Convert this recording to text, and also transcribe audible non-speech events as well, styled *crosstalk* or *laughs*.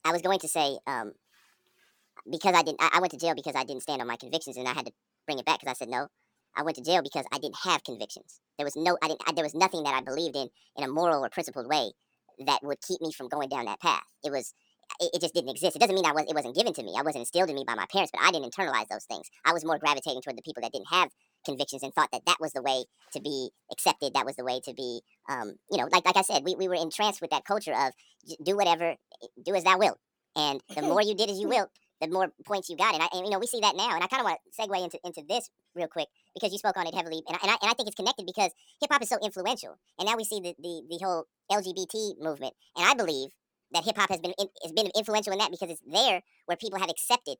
i was going to say um because i didn't i, I went to jail because i didn't stand on my convictions and i had to bring it back because i said no i went to jail because i didn't have convictions there was no i didn't i there was nothing that i believed in in a moral or principled way that would keep me from going down that path it was it, it just didn't exist. It doesn't mean I was it wasn't given to me. I wasn't instilled in me by my parents, but I didn't internalize those things. I was more gravitating toward the people that didn't have convictions and thought that that was the way to be accepted. That was the way to be, um, you know. Like like I said, we we were entranced with that culture of j- do whatever, do as thou wilt, and the *laughs* more you did as you wilt. The more points you got, and I, and, you know, we see that now. And I kind of want to segue into into this real quick because you spoke on it heavily, and I, and I, and I think it's connected because hip hop is so influential. And now we see the the the whole LGBT movement, and I believe that hip hop has been in has been influential in that because it's there where people have accepted